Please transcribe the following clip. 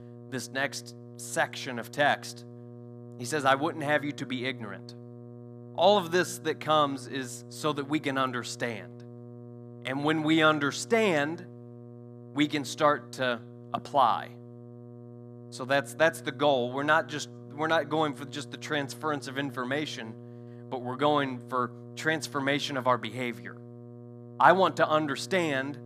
this next section of text he says i wouldn't have you to be ignorant all of this that comes is so that we can understand and when we understand we can start to apply so that's, that's the goal we're not just we're not going for just the transference of information but we're going for transformation of our behavior i want to understand